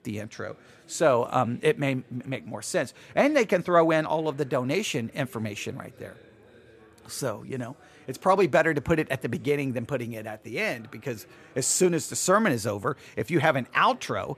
the intro so um, it may m- make more sense and they can throw in all of the donation information right there so, you know, it's probably better to put it at the beginning than putting it at the end because as soon as the sermon is over, if you have an outro,